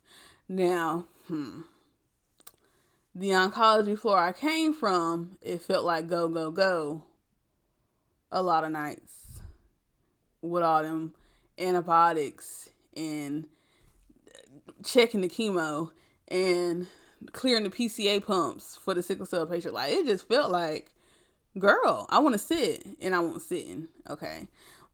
Now, hmm, the oncology floor I came from, it felt like go, go, go a lot of nights with all them antibiotics and checking the chemo and clearing the PCA pumps for the sickle cell patient. like it just felt like, girl, I want to sit and I want to sit in, okay.